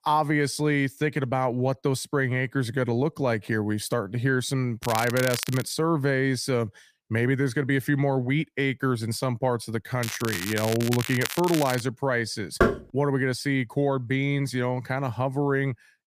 Obviously, thinking about what those spring acres are going to look like here. We've started to hear some private estimate surveys. of Maybe there's going to be a few more wheat acres in some parts of the country. You know, looking at fertilizer prices, what are we going to see? Core beans, you know, kind of hovering,